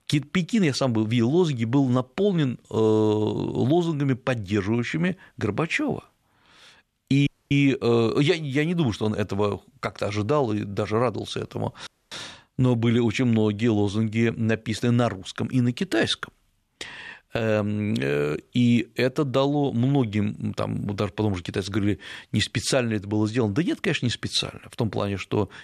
Пекин, я сам был в ее лозунге, был наполнен э, лозунгами, поддерживающими Горбачева. И э, я, я не думаю, что он этого как-то ожидал и даже радовался этому но были очень многие лозунги написаны на русском и на китайском. И это дало многим, там, даже потом же китайцы говорили, не специально это было сделано. Да нет, конечно, не специально, в том плане, что